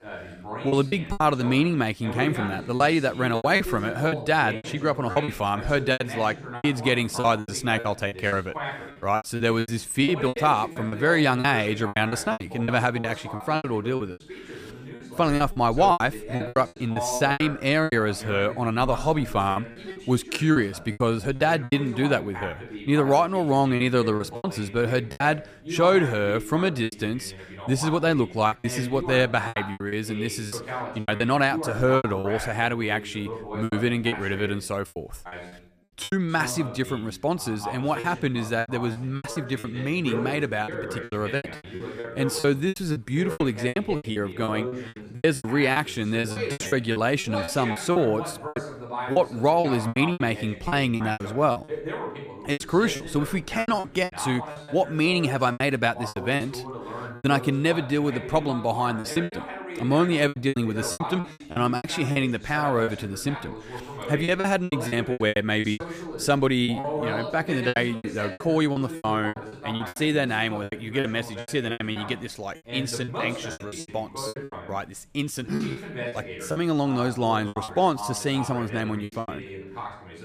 Well, a big part of the meaning making came from that. The lady that ran away from it, her dad, she grew up on a hobby farm. Her dad's like, kids, get inside. There's a snake. I'll take care of it. Right? So there was this fear built up from a very young age around a snake and never having to actually confront it or deal with it. Funnily enough, my wife, who grew up in the same area as her on another hobby farm, was curious because her dad didn't do that with her. Neither right nor wrong in either of the responses, but her dad showed her from a distance this is what they look like, this is what their behavior is, and this is, you know, they're not out to hurt at all, so how do we actually move it and get rid of it and so forth? Two massive different responses, and what happened is that there was massive different meaning made about the particular event. And so, this is a beautiful example here of going, there's a reaction, there's a dysregulation of some sorts, but what role is meaning making playing in that as well? It's crucial. So, if we cannot get to what meaning have I made about this event, then I can never deal with the problem behind the symptom. I'm only ever dealing with a symptom, and I'm actually handing the power over to the symptom. Have you ever had an example where maybe somebody, you know, back in the day you, they would call you on the phone and you'd see their name or like you get a message you see the name and you get this like instant anxious response, right? This instant like something along those lines response to seeing someone's name on your phone.